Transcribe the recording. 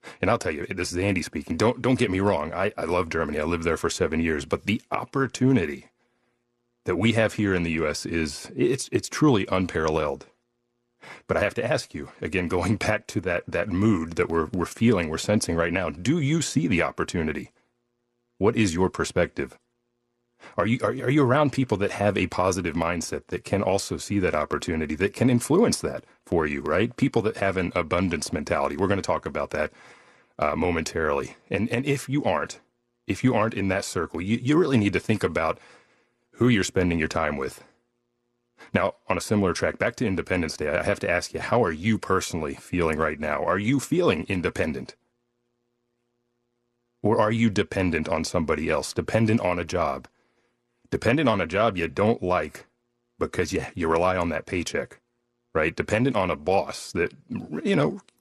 And I'll tell you, this is Andy speaking. Don't, don't get me wrong. I, I love Germany. I lived there for seven years. But the opportunity that we have here in the U.S. is it's, it's truly unparalleled but i have to ask you again going back to that, that mood that we are we're feeling we're sensing right now do you see the opportunity what is your perspective are you are, are you around people that have a positive mindset that can also see that opportunity that can influence that for you right people that have an abundance mentality we're going to talk about that uh, momentarily and and if you aren't if you aren't in that circle you, you really need to think about who you're spending your time with now, on a similar track, back to Independence Day, I have to ask you how are you personally feeling right now? Are you feeling independent? Or are you dependent on somebody else, dependent on a job? Dependent on a job you don't like because you, you rely on that paycheck, right? Dependent on a boss that, you know,